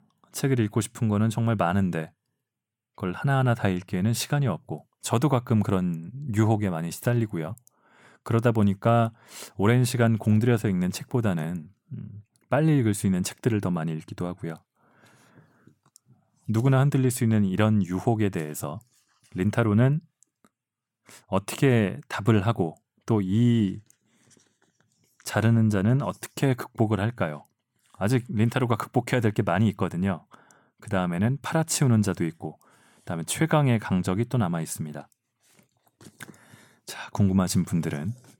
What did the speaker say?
책을 읽고 싶은 거는 정말 많은데, 그걸 하나하나 다 읽기에는 시간이 없고, 저도 가끔 그런 유혹에 많이 시달리고요. 그러다 보니까 오랜 시간 공들여서 읽는 책보다는 음, 빨리 읽을 수 있는 책들을 더 많이 읽기도 하고요 누구나 흔들릴 수 있는 이런 유혹에 대해서 린타로는 어떻게 답을 하고 또이 자르는 자는 어떻게 극복을 할까요? 아직 린타로가 극복해야 될게 많이 있거든요. 그 다음에는 팔아치우는 자도 있고, 그 다음에 최강의 강적이 또 남아 있습니다. 자, 궁금하신 분들은